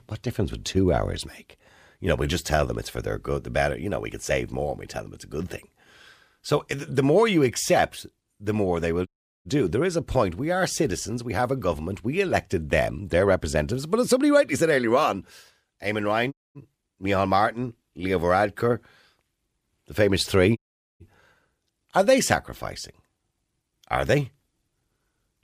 what difference would two hours make? You know, we just tell them it's for their good, the better. You know, we could save more and we tell them it's a good thing. So the more you accept, the more they will do. There is a point. We are citizens. We have a government. We elected them, their representatives, but as somebody rightly said earlier on, Eamon Ryan, Mihal Martin, Leo Varadkar, the famous three. Are they sacrificing? Are they?